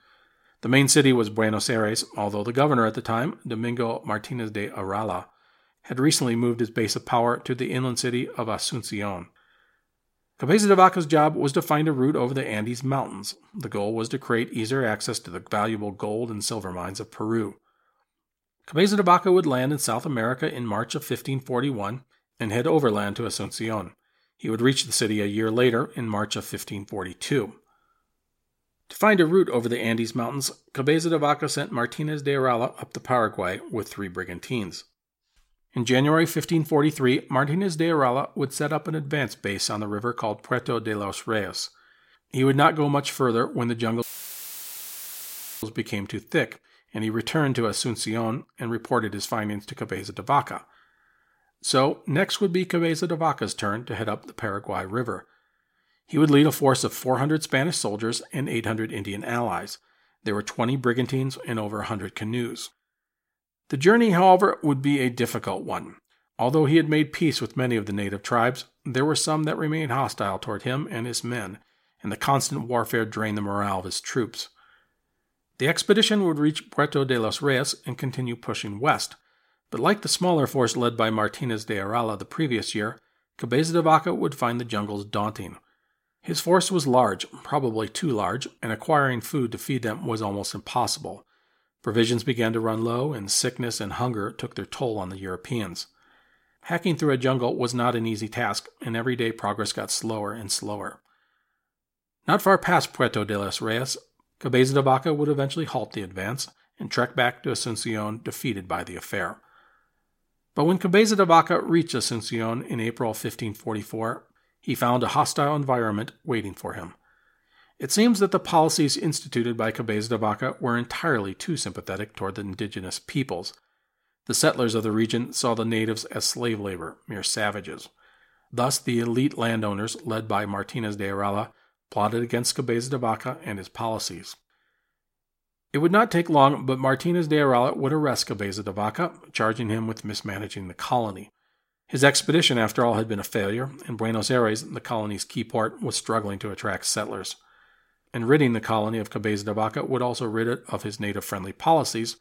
The main city was Buenos Aires, although the governor at the time, Domingo Martinez de Arala, had recently moved his base of power to the inland city of Asuncion. Cabeza de Vaca's job was to find a route over the Andes Mountains. The goal was to create easier access to the valuable gold and silver mines of Peru. Cabeza de Vaca would land in South America in March of 1541 and head overland to Asuncion. He would reach the city a year later, in March of 1542. To find a route over the Andes Mountains, Cabeza de Vaca sent Martinez de Arala up the Paraguay with three brigantines. In January 1543, Martinez de Arala would set up an advance base on the river called Puerto de los Reyes. He would not go much further when the jungles became too thick, and he returned to Asuncion and reported his findings to Cabeza de Vaca. So, next would be Cabeza de Vaca's turn to head up the Paraguay River. He would lead a force of four hundred Spanish soldiers and eight hundred Indian allies. There were twenty brigantines and over a hundred canoes. The journey, however, would be a difficult one. Although he had made peace with many of the native tribes, there were some that remained hostile toward him and his men, and the constant warfare drained the morale of his troops. The expedition would reach Puerto de los Reyes and continue pushing west, but like the smaller force led by Martinez de Arala the previous year, Cabeza de Vaca would find the jungles daunting. His force was large, probably too large, and acquiring food to feed them was almost impossible. Provisions began to run low, and sickness and hunger took their toll on the Europeans. Hacking through a jungle was not an easy task, and every day progress got slower and slower. Not far past Puerto de las Reyes, Cabeza de Vaca would eventually halt the advance and trek back to Asuncion defeated by the affair. But when Cabeza de Vaca reached Asuncion in April 1544, he found a hostile environment waiting for him. It seems that the policies instituted by Cabeza de Vaca were entirely too sympathetic toward the indigenous peoples. The settlers of the region saw the natives as slave labor, mere savages. Thus, the elite landowners, led by Martinez de Arala, plotted against Cabeza de Vaca and his policies. It would not take long, but Martinez de Arala would arrest Cabeza de Vaca, charging him with mismanaging the colony. His expedition, after all, had been a failure, and Buenos Aires, the colony's key port, was struggling to attract settlers. And ridding the colony of Cabeza de Vaca would also rid it of his native friendly policies